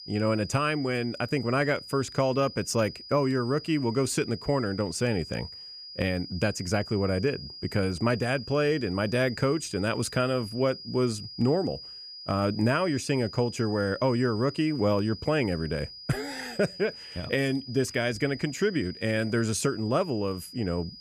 You know, in a time when I think when I got first called up, it's like, oh, you're a rookie? Well, go sit in the corner and don't say anything. And that's exactly what I did because my dad played and my dad coached, and that was kind of what was normal. Uh, now you're seeing a culture where, oh, you're a rookie? Well, you're playing every day. yeah. And this guy's going to contribute. And there's a certain level of, you know,